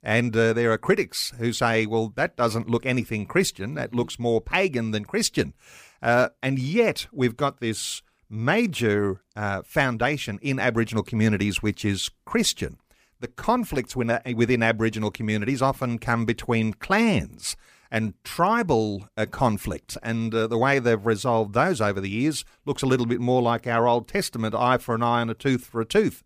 And uh, there are critics who say, well, that doesn't look anything Christian. That looks more pagan than Christian. Uh, and yet, we've got this major uh, foundation in Aboriginal communities, which is Christian. The conflicts within, within Aboriginal communities often come between clans and tribal uh, conflicts. And uh, the way they've resolved those over the years looks a little bit more like our Old Testament eye for an eye and a tooth for a tooth.